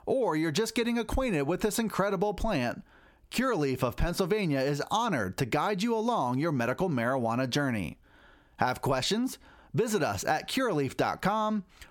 or you're just getting acquainted with this incredible plant, Cureleaf of Pennsylvania is honored to guide you along your medical marijuana journey. Have questions? Visit us at cureleaf.com